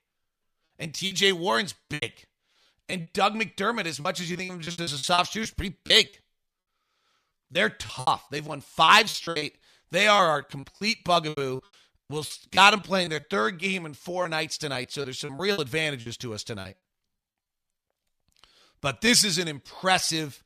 And TJ Warren's big. And Doug McDermott as much as you think of him just as a soft shooter, pretty big. They're tough. They've won 5 straight. They are our complete bugaboo. We we'll, got them playing their third game in four nights tonight, so there's some real advantages to us tonight. But this is an impressive